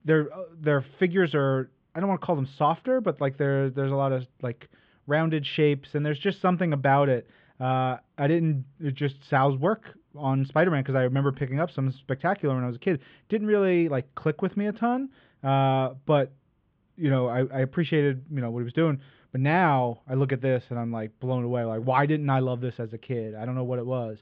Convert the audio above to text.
their uh, figures are. I don't want to call them softer, but like there, there's a lot of like rounded shapes, and there's just something about it. Uh, I didn't it just Sal's work on Spider-Man because I remember picking up some Spectacular when I was a kid. Didn't really like click with me a ton, uh, but you know, I, I appreciated you know what he was doing. But now I look at this and I'm like blown away. Like why didn't I love this as a kid? I don't know what it was